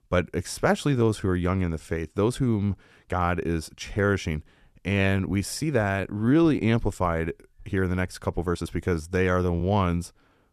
but especially those who are young in the faith those whom god is cherishing and we see that really amplified here in the next couple of verses because they are the ones